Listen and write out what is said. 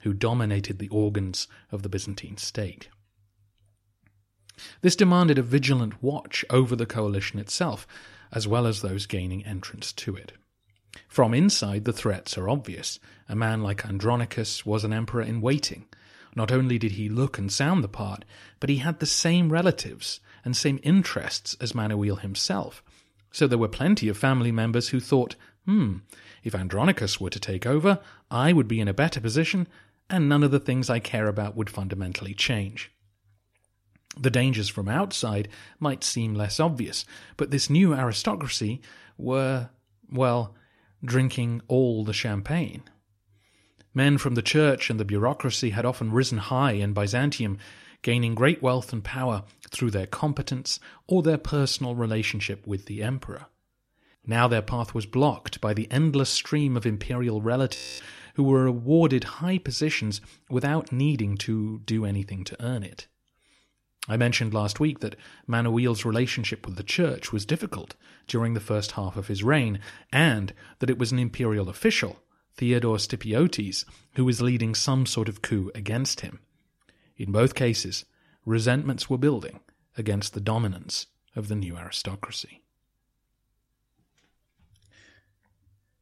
who dominated the organs of the Byzantine state. This demanded a vigilant watch over the coalition itself, as well as those gaining entrance to it. From inside, the threats are obvious. A man like Andronicus was an emperor in waiting. Not only did he look and sound the part, but he had the same relatives and same interests as Manuel himself. So there were plenty of family members who thought, hmm, if Andronicus were to take over, I would be in a better position, and none of the things I care about would fundamentally change. The dangers from outside might seem less obvious, but this new aristocracy were, well, drinking all the champagne. Men from the church and the bureaucracy had often risen high in Byzantium, gaining great wealth and power through their competence or their personal relationship with the emperor. Now their path was blocked by the endless stream of imperial relatives who were awarded high positions without needing to do anything to earn it. I mentioned last week that Manuel's relationship with the church was difficult during the first half of his reign and that it was an imperial official Theodore Stipiotes, who was leading some sort of coup against him. In both cases, resentments were building against the dominance of the new aristocracy.